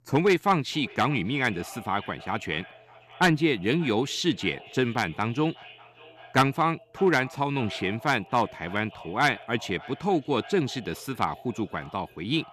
从未放弃港女命案的司法管辖权，案件仍由事检侦办当中。港方突然操弄嫌犯到台湾投案，而且不透过正式的司法互助管道回应